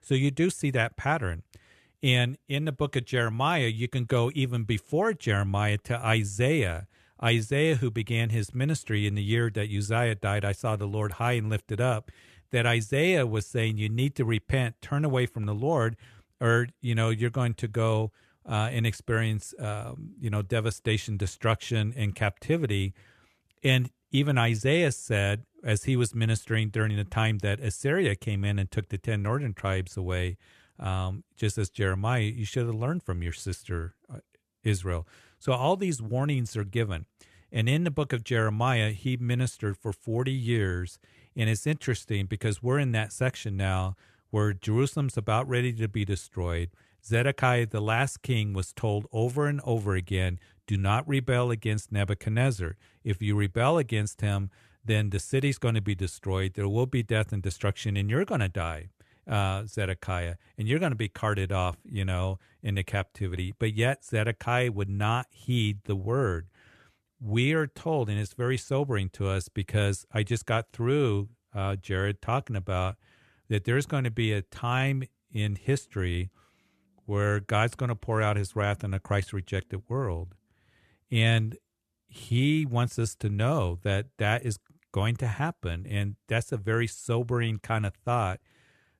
so you do see that pattern and in the book of jeremiah you can go even before jeremiah to isaiah isaiah who began his ministry in the year that uzziah died i saw the lord high and lifted up that isaiah was saying you need to repent turn away from the lord or you know you're going to go uh, and experience um, you know devastation destruction and captivity and even isaiah said as he was ministering during the time that assyria came in and took the ten northern tribes away um, just as jeremiah you should have learned from your sister israel so all these warnings are given and in the book of jeremiah he ministered for forty years and it's interesting because we're in that section now where jerusalem's about ready to be destroyed zedekiah the last king was told over and over again do not rebel against nebuchadnezzar if you rebel against him then the city's going to be destroyed there will be death and destruction and you're going to die uh, zedekiah and you're going to be carted off you know into captivity but yet zedekiah would not heed the word we are told, and it's very sobering to us because I just got through uh, Jared talking about that there's going to be a time in history where God's going to pour out his wrath on a Christ rejected world. And he wants us to know that that is going to happen. And that's a very sobering kind of thought.